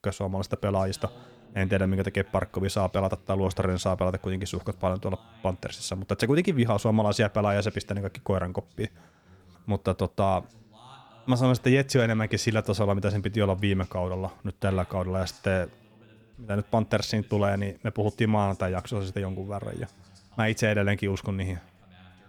suomalaisista pelaajista. En tiedä, minkä tekee Parkkovi saa pelata, tai Luostarin saa pelata kuitenkin suhkat paljon tuolla Panthersissa. Mutta se kuitenkin vihaa suomalaisia pelaajia, se pistää ne kaikki koiran koppiin. Mutta tota, mä sanoin, että Jetsi on enemmänkin sillä tasolla, mitä sen piti olla viime kaudella, nyt tällä kaudella. Ja sitten, mitä nyt Panthersiin tulee, niin me puhuttiin maanantai jaksoa jonkun verran. Ja mä itse edelleenkin uskon niihin,